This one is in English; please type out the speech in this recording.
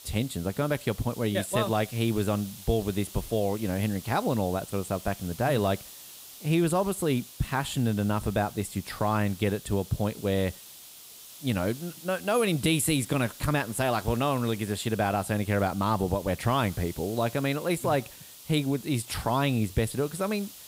like going back to your point where you yeah, said well, like he was on board with this before you know Henry Cavill and all that sort of stuff back in the day like he was obviously passionate enough about this to try and get it to a point where you know no no one in DC is gonna come out and say like well no one really gives a shit about us I only care about Marvel but we're trying people like I mean at least like he would he's trying his best to do it because I mean